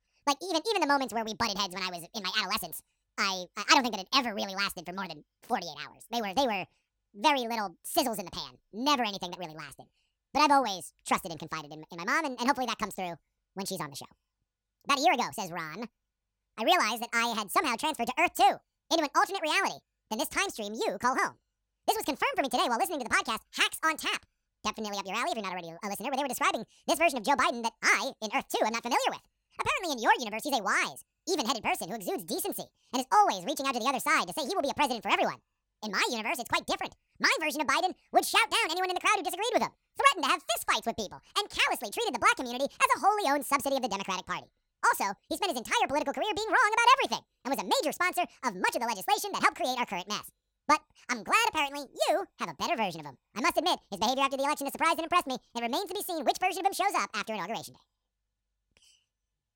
like even even the moments where we butted heads when i was in my adolescence i i, I don't think that it ever really lasted for more than 48 hours they were they were very little sizzles in the pan, never anything that really lasted. But I've always trusted and confided in, in my mom, and, and hopefully that comes through when she's on the show. About a year ago, says Ron, I realized that I had somehow transferred to Earth 2 into an alternate reality than this time stream you call home. This was confirmed for me today while listening to the podcast Hacks on Tap. Definitely up your alley if you're not already a listener, where they were describing this version of Joe Biden that I, in Earth 2, am not familiar with. Apparently, in your universe, he's a wise, even headed person who exudes decency and is always reaching out to the other side to say he will be a president for everyone. In my universe, it's quite different. My version of Biden would shout down anyone in the crowd who disagreed with him threatened to have fistfights with people and callously treated the black community as a wholly owned subsidy of the democratic party also he spent his entire political career being wrong about everything and was a major sponsor of much of the legislation that helped create our current mess but i'm glad apparently you have a better version of him I must admit, his behavior after the election has surprised and impressed me. And it remains to be seen which version of him shows up after Inauguration Day.